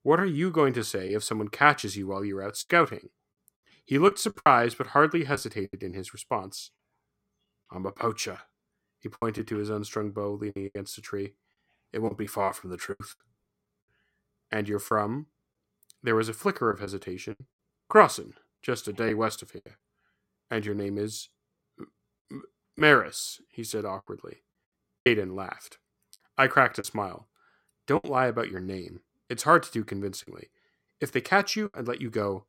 What are you going to say if someone catches you while you're out scouting? He looked surprised but hardly hesitated in his response. I'm a poacher. He pointed to his unstrung bow leaning against a tree. It won't be far from the truth. And you're from? There was a flicker of hesitation. Crossin, just a day west of here. And your name is? Maris, he said awkwardly. Dayton laughed. I cracked a smile. Don't lie about your name. It's hard to do convincingly. If they catch you and let you go,